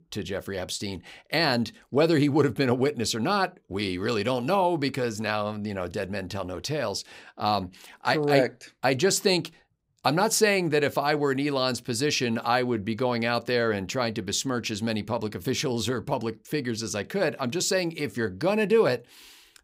to Jeffrey Epstein and whether he would have been a witness or not, we really don't know because now, you know, dead men tell no tales. Um Correct. I, I, I just think I'm not saying that if I were in Elon's position, I would be going out there and trying to besmirch as many public officials or public figures as I could. I'm just saying if you're going to do it,